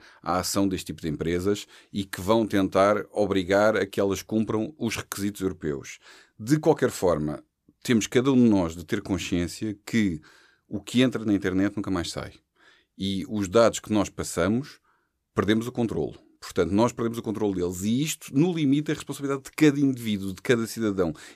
a ação deste tipo de empresas e que vão tentar obrigar a que elas cumpram os requisitos europeus. De qualquer forma, temos cada um de nós de ter consciência que o que entra na internet nunca mais sai e os dados que nós passamos perdemos o controlo. Portanto, nós perdemos o controle deles e isto, no limite, é a responsabilidade de cada indivíduo, de cada cidadão.